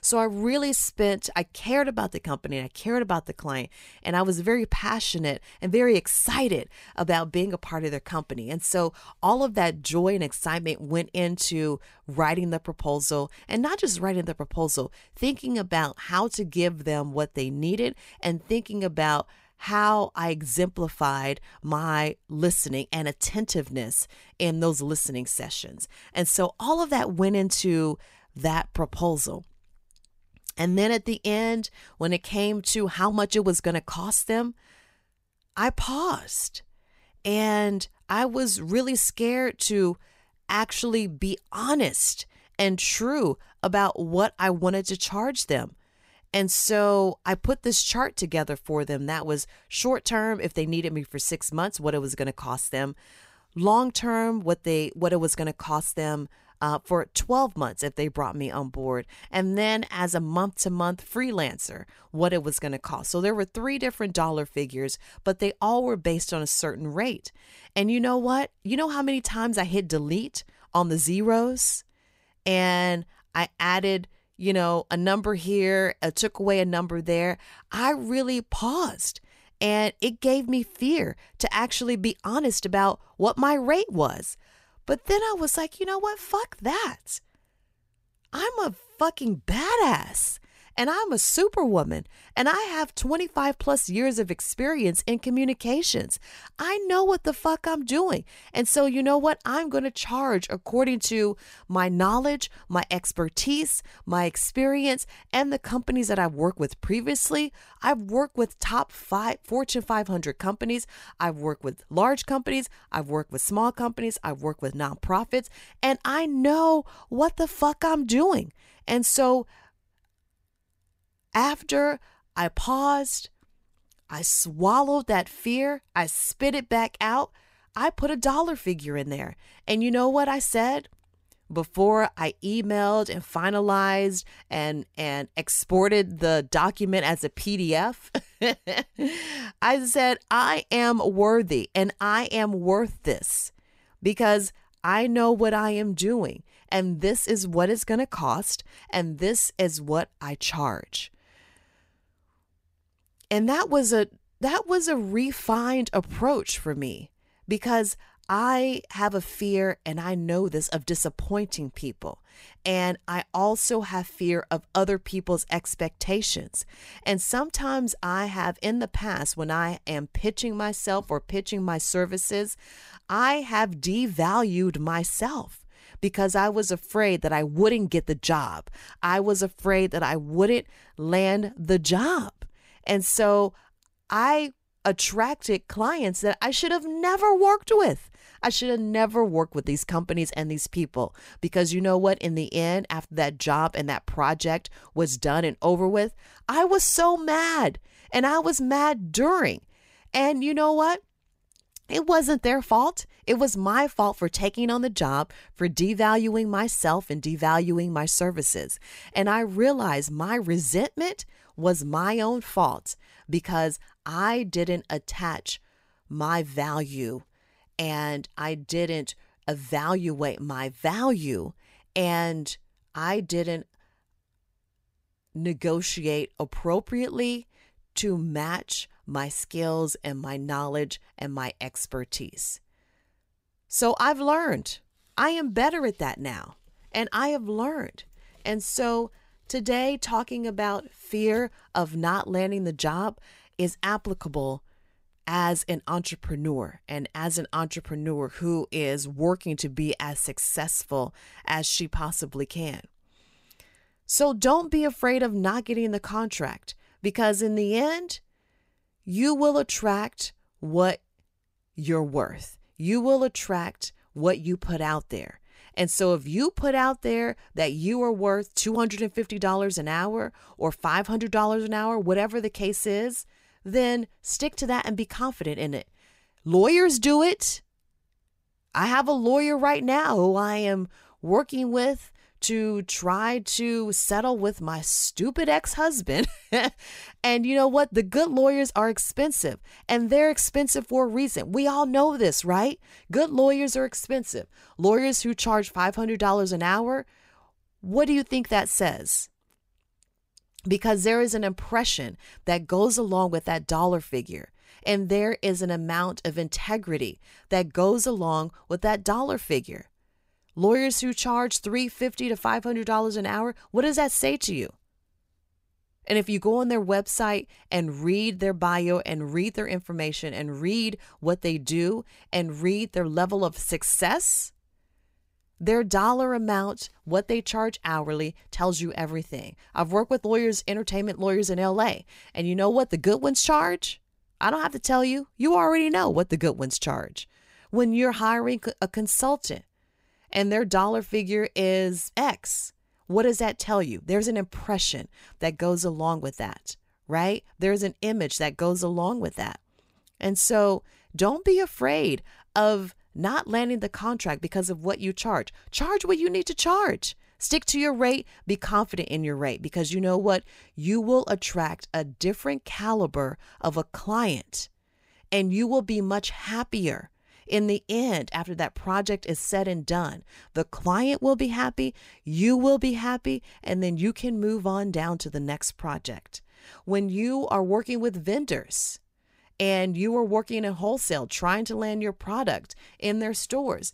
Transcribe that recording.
So I really spent, I cared about the company, and I cared about the client, and I was very passionate and very excited about being a part of their company. And so, all of that joy and excitement went into writing the proposal and not just writing the proposal, thinking about how to give them what they needed and thinking about how I exemplified my listening and attentiveness in those listening sessions. And so all of that went into that proposal. And then at the end, when it came to how much it was going to cost them, I paused and i was really scared to actually be honest and true about what i wanted to charge them and so i put this chart together for them that was short term if they needed me for 6 months what it was going to cost them long term what they what it was going to cost them uh, for 12 months if they brought me on board and then as a month to month freelancer what it was going to cost so there were three different dollar figures but they all were based on a certain rate and you know what you know how many times i hit delete on the zeros and i added you know a number here i took away a number there i really paused and it gave me fear to actually be honest about what my rate was but then I was like, you know what? Fuck that. I'm a fucking badass. And I'm a superwoman and I have 25 plus years of experience in communications. I know what the fuck I'm doing. And so, you know what? I'm going to charge according to my knowledge, my expertise, my experience, and the companies that I've worked with previously. I've worked with top five fortune 500 companies. I've worked with large companies. I've worked with small companies. I've worked with nonprofits and I know what the fuck I'm doing. And so, after I paused, I swallowed that fear, I spit it back out, I put a dollar figure in there. And you know what I said before I emailed and finalized and, and exported the document as a PDF? I said, I am worthy and I am worth this because I know what I am doing. And this is what it's going to cost. And this is what I charge. And that was a that was a refined approach for me because I have a fear and I know this of disappointing people and I also have fear of other people's expectations and sometimes I have in the past when I am pitching myself or pitching my services I have devalued myself because I was afraid that I wouldn't get the job I was afraid that I wouldn't land the job and so I attracted clients that I should have never worked with. I should have never worked with these companies and these people because you know what? In the end, after that job and that project was done and over with, I was so mad and I was mad during. And you know what? It wasn't their fault. It was my fault for taking on the job, for devaluing myself and devaluing my services. And I realized my resentment was my own fault because I didn't attach my value and I didn't evaluate my value and I didn't negotiate appropriately to match my skills and my knowledge and my expertise. So, I've learned. I am better at that now. And I have learned. And so, today, talking about fear of not landing the job is applicable as an entrepreneur and as an entrepreneur who is working to be as successful as she possibly can. So, don't be afraid of not getting the contract because, in the end, you will attract what you're worth. You will attract what you put out there. And so, if you put out there that you are worth $250 an hour or $500 an hour, whatever the case is, then stick to that and be confident in it. Lawyers do it. I have a lawyer right now who I am working with. To try to settle with my stupid ex husband. and you know what? The good lawyers are expensive and they're expensive for a reason. We all know this, right? Good lawyers are expensive. Lawyers who charge $500 an hour, what do you think that says? Because there is an impression that goes along with that dollar figure and there is an amount of integrity that goes along with that dollar figure lawyers who charge 350 to 500 dollars an hour what does that say to you and if you go on their website and read their bio and read their information and read what they do and read their level of success their dollar amount what they charge hourly tells you everything i've worked with lawyers entertainment lawyers in la and you know what the good ones charge i don't have to tell you you already know what the good ones charge when you're hiring a consultant and their dollar figure is X. What does that tell you? There's an impression that goes along with that, right? There's an image that goes along with that. And so don't be afraid of not landing the contract because of what you charge. Charge what you need to charge. Stick to your rate. Be confident in your rate because you know what? You will attract a different caliber of a client and you will be much happier. In the end, after that project is said and done, the client will be happy, you will be happy, and then you can move on down to the next project. When you are working with vendors and you are working in wholesale, trying to land your product in their stores,